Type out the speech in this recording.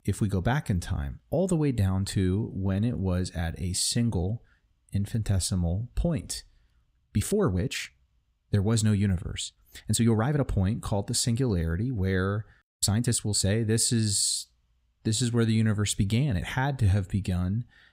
if we go back in time, all the way down to when it was at a single infinitesimal point before which there was no universe and so you arrive at a point called the singularity where scientists will say this is this is where the universe began it had to have begun